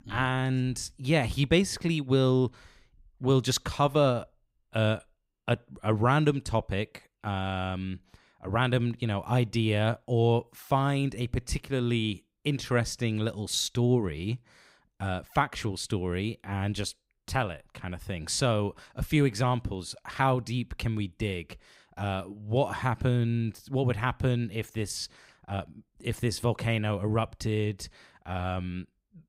And yeah, he basically will will just cover a a, a random topic um, a random, you know, idea, or find a particularly interesting little story, uh, factual story, and just tell it, kind of thing. So, a few examples: How deep can we dig? Uh, what happened? What would happen if this uh, if this volcano erupted? Um,